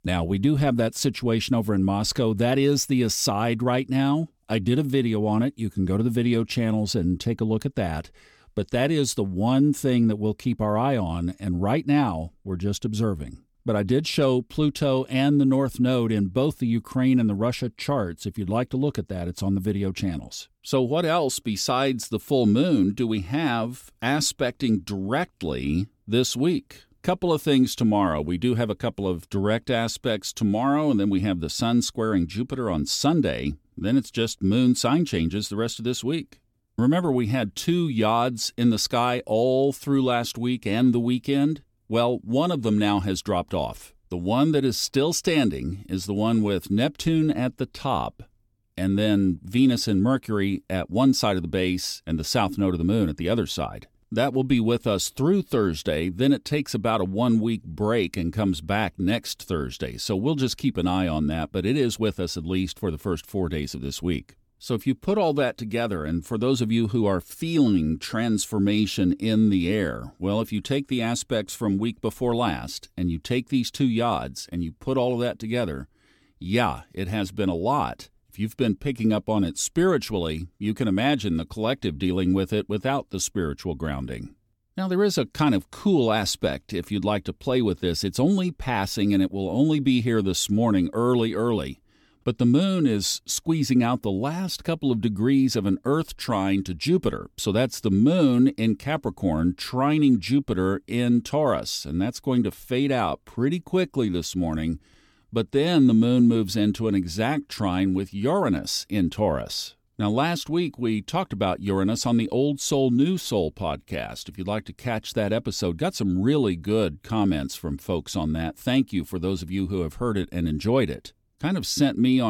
Now, we do have that situation over in Moscow. That is the aside right now. I did a video on it. You can go to the video channels and take a look at that. But that is the one thing that we'll keep our eye on. And right now, we're just observing but i did show pluto and the north node in both the ukraine and the russia charts if you'd like to look at that it's on the video channels so what else besides the full moon do we have aspecting directly this week couple of things tomorrow we do have a couple of direct aspects tomorrow and then we have the sun squaring jupiter on sunday then it's just moon sign changes the rest of this week remember we had two yods in the sky all through last week and the weekend well, one of them now has dropped off. The one that is still standing is the one with Neptune at the top, and then Venus and Mercury at one side of the base, and the south node of the moon at the other side. That will be with us through Thursday, then it takes about a one week break and comes back next Thursday. So we'll just keep an eye on that, but it is with us at least for the first four days of this week. So, if you put all that together, and for those of you who are feeling transformation in the air, well, if you take the aspects from week before last, and you take these two yods, and you put all of that together, yeah, it has been a lot. If you've been picking up on it spiritually, you can imagine the collective dealing with it without the spiritual grounding. Now, there is a kind of cool aspect if you'd like to play with this. It's only passing, and it will only be here this morning early, early. But the moon is squeezing out the last couple of degrees of an Earth trine to Jupiter. So that's the moon in Capricorn trining Jupiter in Taurus. And that's going to fade out pretty quickly this morning. But then the moon moves into an exact trine with Uranus in Taurus. Now, last week we talked about Uranus on the Old Soul, New Soul podcast. If you'd like to catch that episode, got some really good comments from folks on that. Thank you for those of you who have heard it and enjoyed it kind of sent me